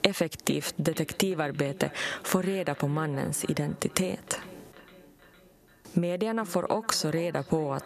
effektivt detektivarbete få reda på mannens identitet. Medierna får också reda på